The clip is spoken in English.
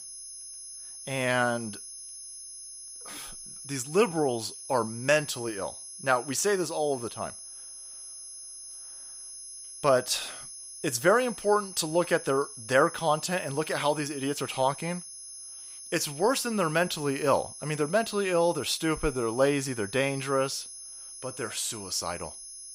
And these liberals are mentally ill. Now we say this all of the time. But it's very important to look at their their content and look at how these idiots are talking. It's worse than they're mentally ill. I mean, they're mentally ill, they're stupid, they're lazy, they're dangerous, but they're suicidal.